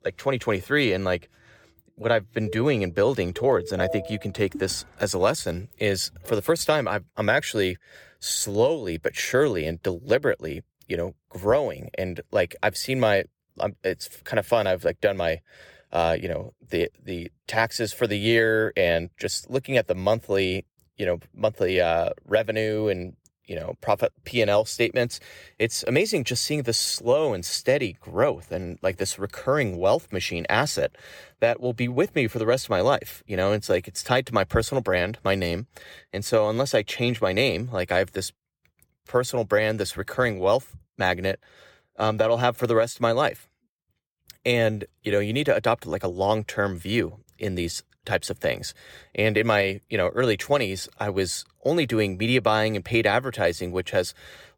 like 2023 and like what I've been doing and building towards, and I think you can take this as a lesson is for the first time, I'm actually slowly but surely and deliberately, you know, growing. And like I've seen my, it's kind of fun. I've like done my, uh, you know the the taxes for the year, and just looking at the monthly, you know, monthly uh, revenue and you know profit P and L statements, it's amazing just seeing the slow and steady growth and like this recurring wealth machine asset that will be with me for the rest of my life. You know, it's like it's tied to my personal brand, my name, and so unless I change my name, like I have this personal brand, this recurring wealth magnet um, that I'll have for the rest of my life and you know you need to adopt like a long term view in these types of things and in my you know early 20s i was only doing media buying and paid advertising which has